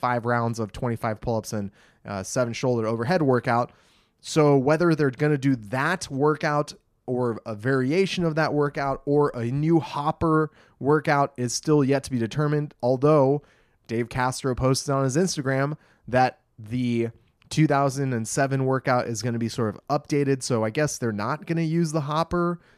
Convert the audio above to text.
five rounds of 25 pull ups and uh, seven shoulder overhead workout. So whether they're gonna do that workout, or a variation of that workout, or a new hopper workout is still yet to be determined. Although Dave Castro posted on his Instagram that the 2007 workout is going to be sort of updated. So I guess they're not going to use the hopper